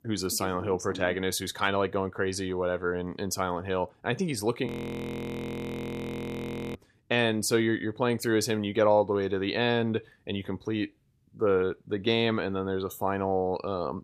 who's a Silent yeah, hill protagonist somebody. who's kinda like going crazy or whatever in in Silent Hill and I think he's looking And so you're, you're playing through as him and you get all the way to the end and you complete the, the game and then there's a final um,